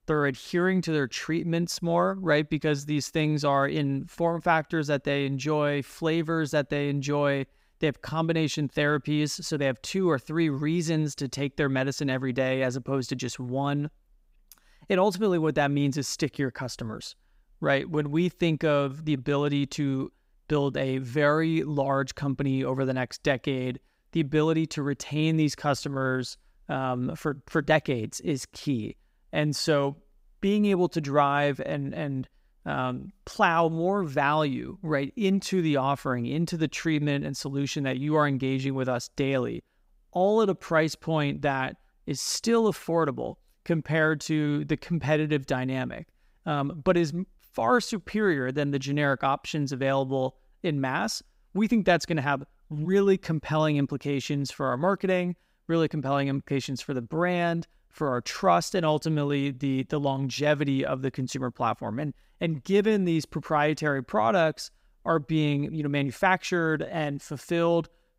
they're adhering to their treatments more right because these things are in form factors that they enjoy flavors that they enjoy they have combination therapies so they have two or three reasons to take their medicine every day as opposed to just one and ultimately what that means is stick your customers right when we think of the ability to build a very large company over the next decade the ability to retain these customers um, for for decades is key and so being able to drive and, and um, plow more value right into the offering into the treatment and solution that you are engaging with us daily all at a price point that is still affordable compared to the competitive dynamic um, but is far superior than the generic options available in mass we think that's going to have really compelling implications for our marketing really compelling implications for the brand for our trust and ultimately the the longevity of the consumer platform, and, and given these proprietary products are being you know, manufactured and fulfilled